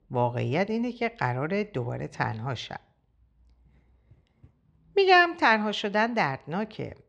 واقعیت اینه که قرار دوباره تنها شد. میگم تنها شدن